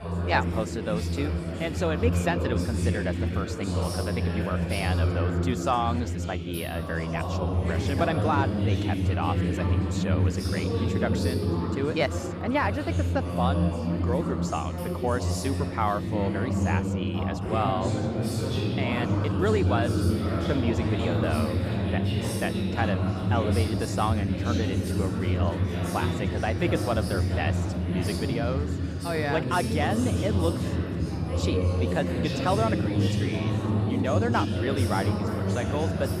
yeah. as opposed to those two and so it makes sense that it was considered as the first single because i think if you were a fan of those two songs this might be a very natural progression but i'm glad they kept it off because i think the show was a great introduction to it. Yes. And yeah, I just think this is a fun girl group song. The chorus, super powerful, very sassy as well. And it really was the music video though that that kind of elevated the song and turned it into a real classic. Cause I think it's one of their best music videos. Oh yeah. Like again, it looks cheap because you could tell they're on a green screen. You know they're not really riding these motorcycles, but